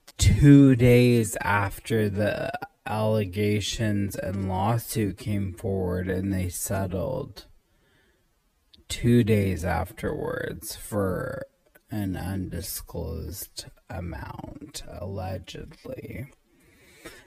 Two days after the allegations and lawsuit came forward, and they settled two days afterwards for an undisclosed amount, allegedly.